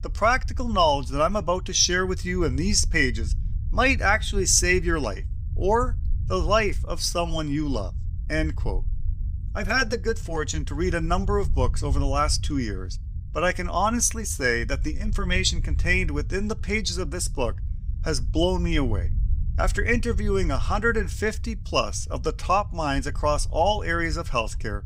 practical knowledge that I'm about to share with you in these pages might actually save your life or the life of someone you love. End quote. I've had the good fortune to read a number of books over the last two years, but I can honestly say that the information contained within the pages of this book has blown me away. After interviewing 150 plus of the top minds across all areas of healthcare,